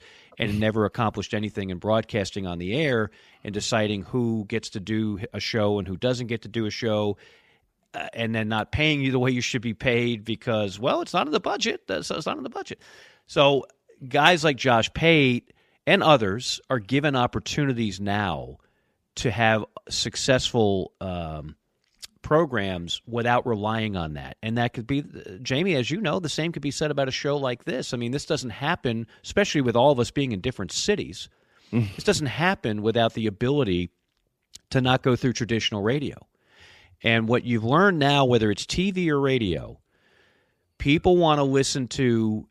and never accomplished anything in broadcasting on the air and deciding who gets to do a show and who doesn't get to do a show and then not paying you the way you should be paid because well it's not in the budget it's not in the budget so guys like Josh pate and others are given opportunities now to have successful um Programs without relying on that. And that could be, Jamie, as you know, the same could be said about a show like this. I mean, this doesn't happen, especially with all of us being in different cities. This doesn't happen without the ability to not go through traditional radio. And what you've learned now, whether it's TV or radio, people want to listen to